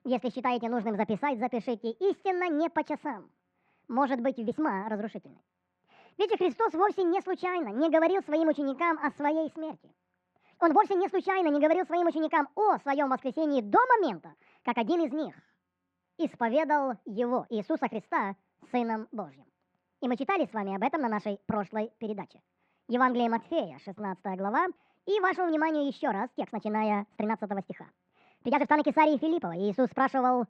Если считаете нужным записать, запишите. Истина не по часам может быть весьма разрушительной. Ведь Христос вовсе не случайно не говорил своим ученикам о своей смерти. Он вовсе не случайно не говорил своим ученикам о своем воскресении до момента, как один из них исповедал Его, Иисуса Христа, Сыном Божьим. И мы читали с вами об этом на нашей прошлой передаче. Евангелие Матфея, 16 глава, и вашему вниманию еще раз текст, начиная с 13 стиха. «Придя же в страны Кесарии и Филиппова, Иисус спрашивал